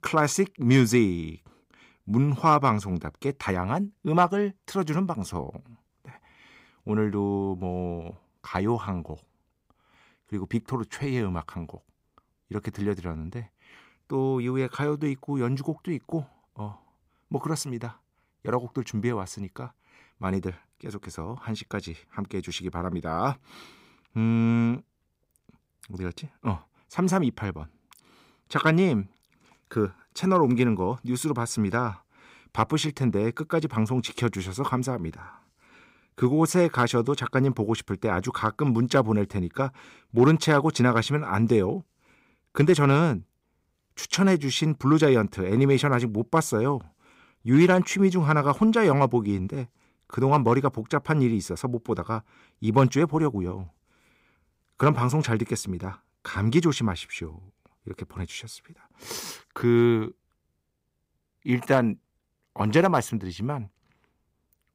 클래식 뮤직 문화방송답게 다양한 음악을 틀어주는 방송 네. 오늘도 뭐 가요 한곡 그리고 빅토르 최애 음악 한곡 이렇게 들려드렸는데 또 이후에 가요도 있고 연주곡도 있고 어뭐 그렇습니다 여러 곡들 준비해왔으니까 많이들 계속해서 1시까지 함께 해주시기 바랍니다 음... 어디 갔지? 어, 3328번. 작가님, 그, 채널 옮기는 거, 뉴스로 봤습니다. 바쁘실 텐데, 끝까지 방송 지켜주셔서 감사합니다. 그곳에 가셔도 작가님 보고 싶을 때 아주 가끔 문자 보낼 테니까, 모른 채 하고 지나가시면 안 돼요. 근데 저는 추천해주신 블루자이언트 애니메이션 아직 못 봤어요. 유일한 취미 중 하나가 혼자 영화 보기인데, 그동안 머리가 복잡한 일이 있어서 못 보다가, 이번 주에 보려고요. 그럼 방송 잘 듣겠습니다. 감기 조심하십시오. 이렇게 보내주셨습니다. 그, 일단, 언제나 말씀드리지만,